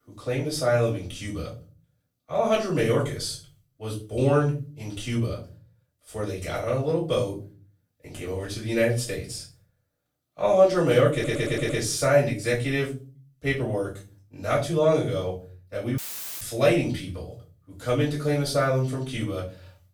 who claimed asylum in Cuba. Alejandro Mayorkas was born in Cuba before they got on a little boat and came over to the United States alejandro Mayorkas signed executive paperwork not too long ago that we will flighting people who come in to claim asylum from cuba